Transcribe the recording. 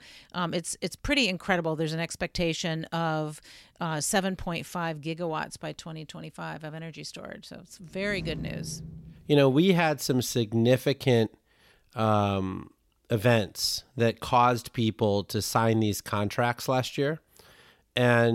um, it's it's pretty incredible. There's an expectation of uh, 7.5 gigawatts by 2025 of energy storage. So it's very good news. You know we had some significant um, events that caused people to sign these contracts last year,